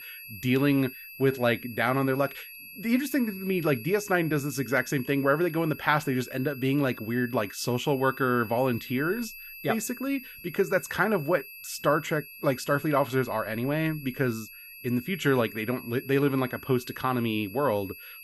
dealing with like down on their luck. The interesting thing to me, like DS9 does this exact same thing. Wherever they go in the past, they just end up being like weird like social worker volunteers yep. basically because that's kind of what Star Trek, like Starfleet officers are anyway because in the future like they don't li- they live in like a post-economy world